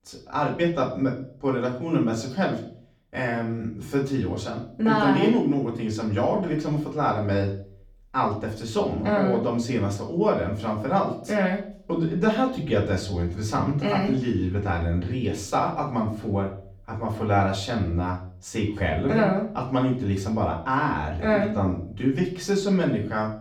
arbeta med, på relationen med sig själv eh, för tio år sedan. Nej. Utan det är nog någonting som jag liksom har fått lära mig allt eftersom mm. och de senaste åren framför allt. Mm. Och det här tycker jag att det är så intressant. Mm. Att livet är en resa. Att man får, att man får lära känna sig själv. Ja. Att man inte liksom bara är, ja. utan du växer som människa,